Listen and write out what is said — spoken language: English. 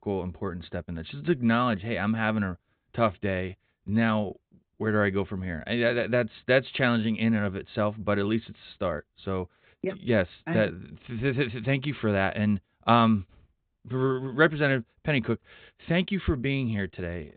important step in that just acknowledge hey i'm having a tough day now where do i go from here I, that, that's that's challenging in and of itself but at least it's a start so yep. yes I- that, th- th- th- th- thank you for that and um Representative Penny Cook, thank you for being here today.